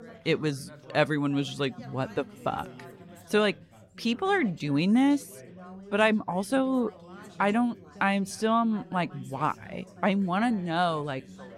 it was everyone was just like, What the fuck? So, like people are doing this but i'm also i don't i'm still like why i wanna know like